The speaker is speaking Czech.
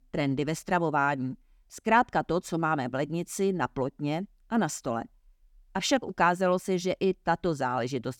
trendy ve stravování, zkrátka to, co máme v lednici, na plotně a na stole. Avšak ukázalo se, že i tato